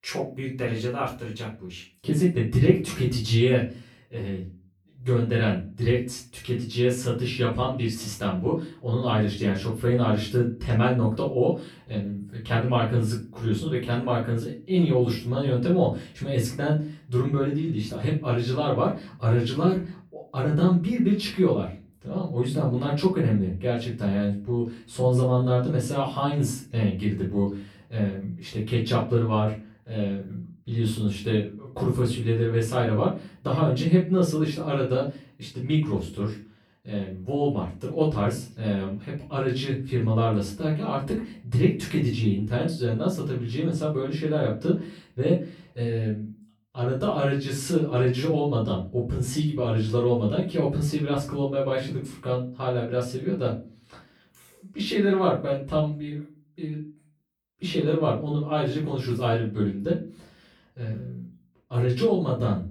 çok büyük derecede arttıracak bu iş. Kesinlikle direkt tüketiciye... E- gönderen, direkt tüketiciye satış yapan bir sistem bu. Onun ayrıştığı yani Shopify'in ayrıştığı temel nokta o. Ee, kendi markanızı kuruyorsunuz ve kendi markanızı en iyi oluşturmanın yöntemi o. Şimdi eskiden durum böyle değildi işte hep aracılar var. Aracılar aradan bir bir çıkıyorlar. Tamam o yüzden bunlar çok önemli gerçekten yani bu son zamanlarda mesela Heinz e, girdi bu e, işte ketçapları var e, biliyorsunuz işte kuru fasulyeleri vesaire var. Daha önce hep nasıl işte arada işte Migros'tur. Walmart'tır o tarz hep aracı firmalarla satarken artık direkt tüketiciye internet üzerinden satabileceği mesela böyle şeyler yaptı ve arada aracısı aracı olmadan OpenSea gibi aracılar olmadan ki OpenSea biraz kıl olmaya başladık Furkan hala biraz seviyor da bir şeyleri var ben tam bir bir, bir şeyleri var onu ayrıca konuşuruz ayrı bir bölümde aracı olmadan